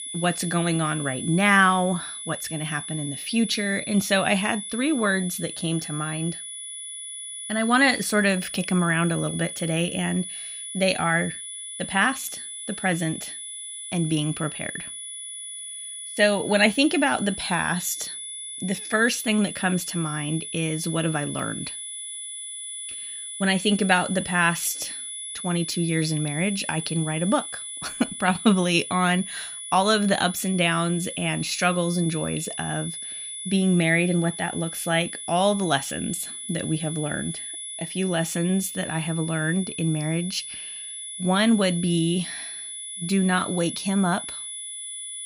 what's going on right now, what's going to happen in the future. And so I had three words that came to mind, and I want to sort of kick them around a little bit today. And they are the past, the present, and being prepared. So, when I think about the past, the first thing that comes to mind is what have I learned? When I think about the past 22 years in marriage, I can write a book probably on all of the ups and downs and struggles and joys of being married and what that looks like, all the lessons that we have learned. A few lessons that I have learned in marriage one would be do not wake him up